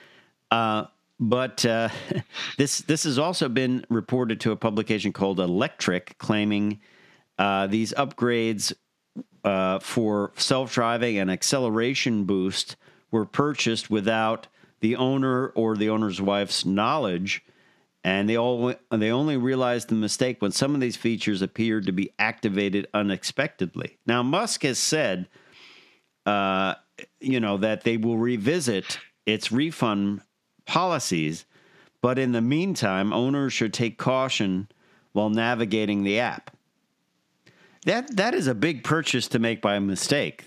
Uh, but uh, this this has also been reported to a publication called Electric claiming uh, these upgrades, uh, for self-driving and acceleration boost were purchased without the owner or the owner's wife's knowledge and they, all, they only realized the mistake when some of these features appeared to be activated unexpectedly now musk has said uh, you know that they will revisit its refund policies but in the meantime owners should take caution while navigating the app that, that is a big purchase to make by mistake.